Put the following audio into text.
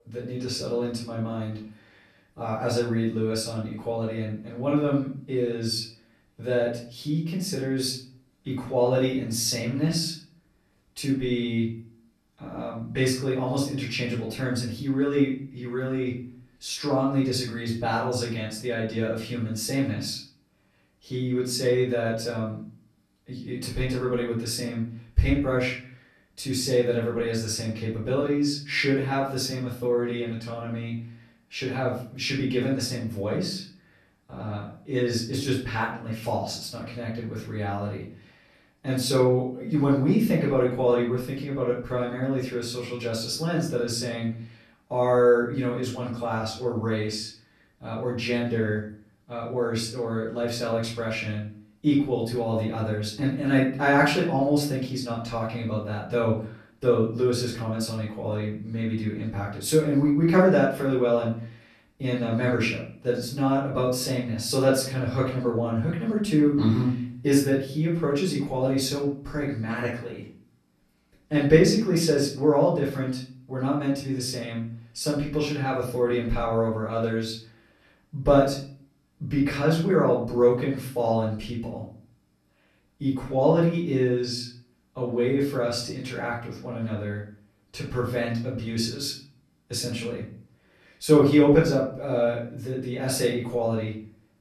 that need to settle into my mind uh, as I read Lewis on equality, and, and one of them is that he considers equality and sameness to be um, basically almost interchangeable terms, and he really he really strongly disagrees, battles against the idea of human sameness. He would say that um, to paint everybody with the same paintbrush to say that everybody has the same capabilities should have the same authority and autonomy should, have, should be given the same voice uh, is, is just patently false it's not connected with reality and so when we think about equality we're thinking about it primarily through a social justice lens that is saying our you know is one class or race uh, or gender uh, or or lifestyle expression equal to all the others. And and I I actually almost think he's not talking about that. Though though Lewis's comments on equality maybe do impact it. So and we we covered that fairly well in in a membership that it's not about sameness. So that's kind of hook number 1. Hook number 2 mm-hmm. is that he approaches equality so pragmatically. And basically says we're all different, we're not meant to be the same. Some people should have authority and power over others, but because we're all broken, fallen people, equality is a way for us to interact with one another to prevent abuses, essentially. So he opens up uh, the the essay equality